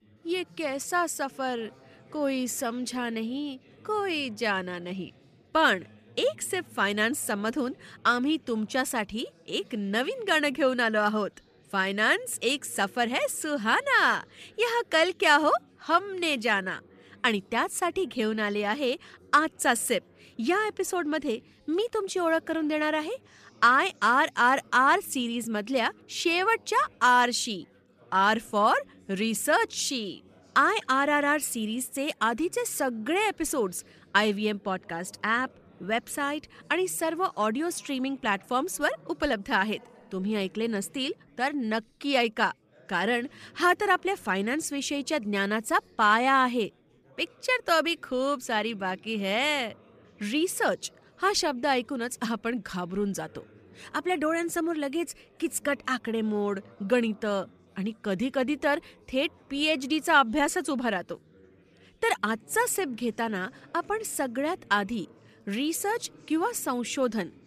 ये कैसा सफर कोई समझा नाही कोई जाना नाही पण एक सेफ फायनान्स समधून आम्ही तुमच्यासाठी एक नवीन गाणं घेऊन आलो आहोत फाइनेंस एक सफर है सुहाना यह कल क्या हो हमने जाना घेन आए आज का सीप या एपिसोड मध्य मी तुम्हें ओख कर I R are are, R series मध्य शेवट या are she. Are for research she I R are R series से आधी से सगले एपिशोड्स आई पॉडकास्ट ऐप वेबसाइट और सर्व ऑडियो स्ट्रीमिंग प्लैटफॉर्म्स वर उपलब्ध है तुम्ही ऐकले नसतील तर नक्की ऐका कारण हा तर आपल्या फायनान्सविषयीच्या ज्ञानाचा पाया आहे पिक्चर तो अभी खूप सारी बाकी है रिसर्च हा शब्द ऐकूनच आपण घाबरून जातो आपल्या डोळ्यांसमोर लगेच किचकट आकडेमोड गणित आणि कधीकधी तर थेट पीएचडीचा अभ्यासच उभा राहतो तर आजचा सेप घेताना आपण सगळ्यात आधी रिसर्च किंवा संशोधन